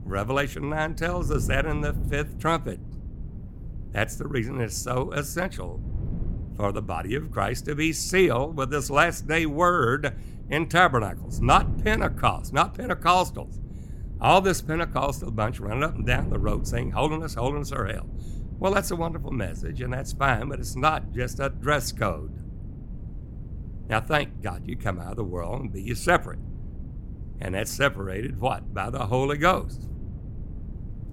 Revelation 9 tells us that in the fifth trumpet. That's the reason it's so essential for the body of Christ to be sealed with this last day word in tabernacles. Not Pentecost, not Pentecostals. All this Pentecostal bunch running up and down the road saying, Holiness, Holiness, or hell. Well, that's a wonderful message and that's fine, but it's not just a dress code. Now, thank God you come out of the world and be you separate. And that's separated what? By the Holy Ghost.